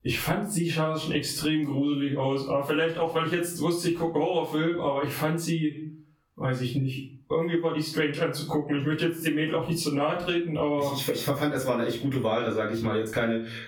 Ich fand sie sah schon extrem gruselig aus. Aber vielleicht auch, weil ich jetzt wusste, ich gucke Horrorfilm, aber ich fand sie, weiß ich nicht, irgendwie war die strange anzugucken. Ich möchte jetzt die Mädel auch nicht so nahe treten, aber. Ich, ich, ich fand, das war eine echt gute Wahl, da sage ich mal, jetzt keine,